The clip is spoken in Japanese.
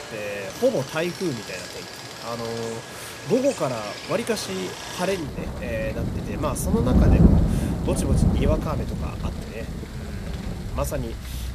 て、ほぼ台風みたいな天気。あのー、午後からわりかし晴れに、ねえー、なってて、まあ、その中でもぼちぼちにわか雨とかあってね、うん、まさに